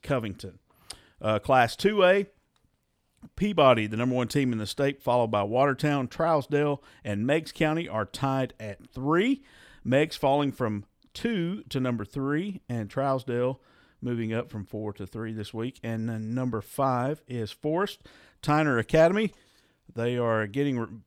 Covington, uh, Class 2A. Peabody, the number one team in the state, followed by Watertown, Trousdale, and Meigs County are tied at three. Meigs falling from two to number three, and Trousdale moving up from four to three this week. And then number five is Forest, Tyner Academy. They are getting